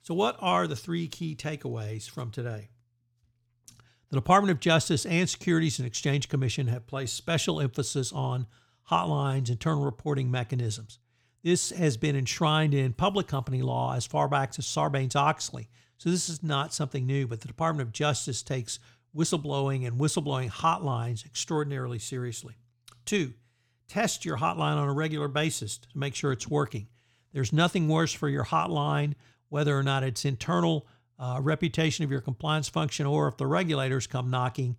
So, what are the three key takeaways from today? The Department of Justice and Securities and Exchange Commission have placed special emphasis on hotlines' internal reporting mechanisms. This has been enshrined in public company law as far back as Sarbanes Oxley. So, this is not something new, but the Department of Justice takes whistleblowing and whistleblowing hotlines extraordinarily seriously. Two, test your hotline on a regular basis to make sure it's working. There's nothing worse for your hotline, whether or not it's internal uh, reputation of your compliance function or if the regulators come knocking,